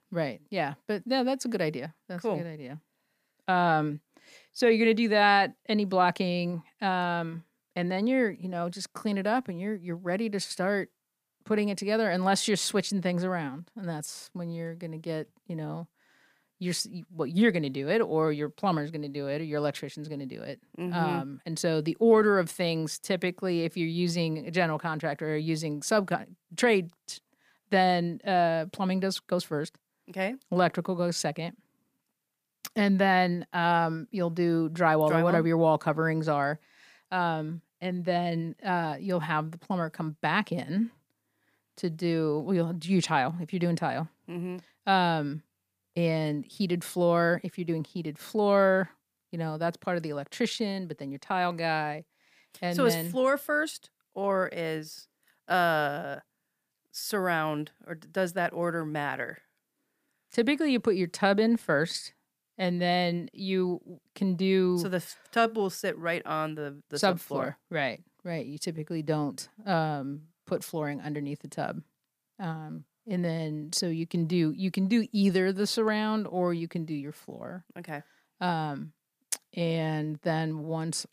right. Yeah. But no, yeah, that's a good idea. That's cool. a good idea. Um so you're going to do that any blocking um and then you're, you know, just clean it up and you're you're ready to start putting it together unless you're switching things around and that's when you're going to get, you know, you're well, You're going to do it, or your plumber's going to do it, or your electrician's going to do it. Mm-hmm. Um, and so the order of things typically, if you're using a general contractor or using sub trade, then uh, plumbing does goes first. Okay. Electrical goes second, and then um, you'll do drywall, drywall or whatever your wall coverings are, um, and then uh, you'll have the plumber come back in to do. Well, do you tile if you're doing tile. Mm-hmm. Um. And heated floor. If you're doing heated floor, you know that's part of the electrician. But then your tile guy. And so then, is floor first, or is uh, surround, or does that order matter? Typically, you put your tub in first, and then you can do. So the f- tub will sit right on the, the subfloor. Floor. Right, right. You typically don't um, put flooring underneath the tub. Um, and then so you can do you can do either the surround or you can do your floor okay um, and then once